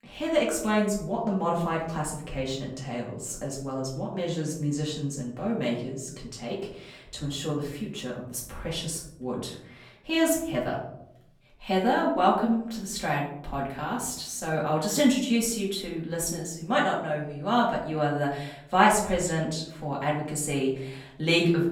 Heather explains what the modified classification entails as well as what measures musicians and bow makers can take to ensure the future of this precious wood. Here's Heather. Heather, welcome to the Strad podcast. So I'll just introduce you to listeners who might not know who you are, but you are the Vice President for Advocacy, League of